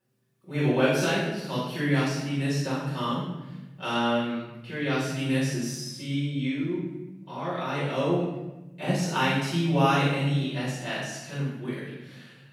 we have a website it's called curiosityness.com um, curiosityness is C-U-R-I-O-S-I-T-Y-N-E-S-S. kind of weird